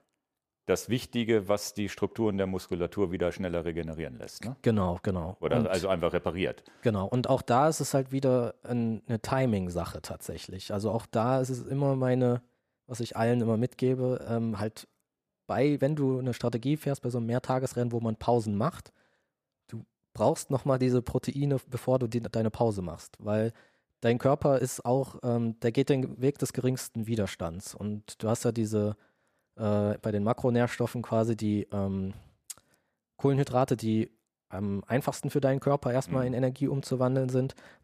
das wichtige was die strukturen der muskulatur wieder schneller regenerieren lässt ne? genau genau oder und, also einfach repariert genau und auch da ist es halt wieder eine timing sache tatsächlich also auch da ist es immer meine was ich allen immer mitgebe ähm, halt bei wenn du eine strategie fährst bei so einem mehrtagesrennen wo man pausen macht du brauchst noch mal diese proteine bevor du die, deine pause machst weil dein körper ist auch ähm, der geht den weg des geringsten widerstands und du hast ja diese bei den Makronährstoffen quasi die ähm, Kohlenhydrate, die am einfachsten für deinen Körper erstmal in Energie umzuwandeln sind.